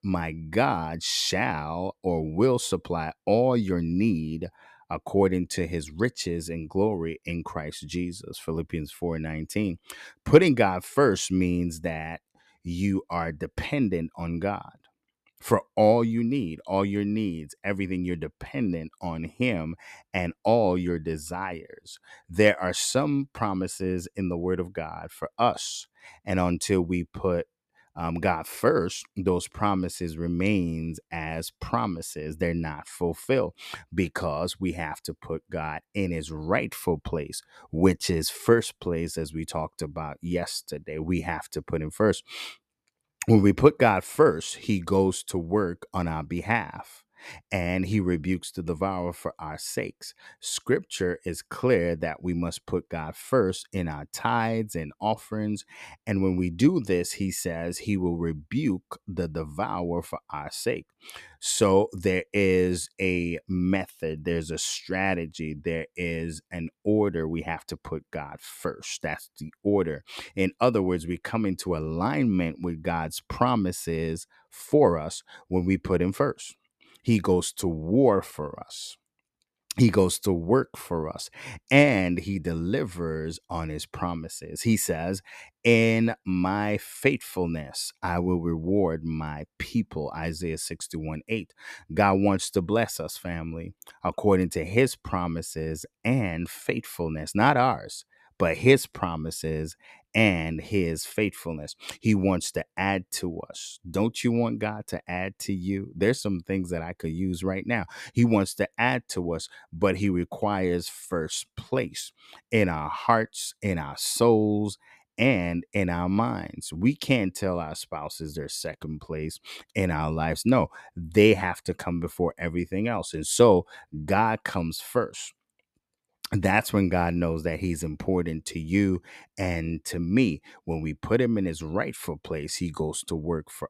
my God shall or will supply all your need according to His riches and glory in Christ Jesus. Philippians 4 19. Putting God first means that. You are dependent on God for all you need, all your needs, everything. You're dependent on Him and all your desires. There are some promises in the Word of God for us, and until we put um, god first those promises remains as promises they're not fulfilled because we have to put god in his rightful place which is first place as we talked about yesterday we have to put him first when we put god first he goes to work on our behalf and he rebukes the devourer for our sakes. Scripture is clear that we must put God first in our tithes and offerings. And when we do this, he says he will rebuke the devourer for our sake. So there is a method, there's a strategy, there is an order we have to put God first. That's the order. In other words, we come into alignment with God's promises for us when we put him first. He goes to war for us. He goes to work for us and he delivers on his promises. He says, In my faithfulness, I will reward my people. Isaiah 61 8. God wants to bless us, family, according to his promises and faithfulness, not ours. But his promises and his faithfulness. He wants to add to us. Don't you want God to add to you? There's some things that I could use right now. He wants to add to us, but he requires first place in our hearts, in our souls, and in our minds. We can't tell our spouses they're second place in our lives. No, they have to come before everything else. And so God comes first that's when god knows that he's important to you and to me when we put him in his rightful place he goes to work for